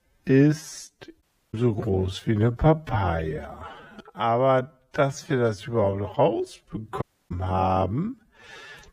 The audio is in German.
ist ebenso groß wie eine Papaya. Aber dass wir das überhaupt rausbekommen haben,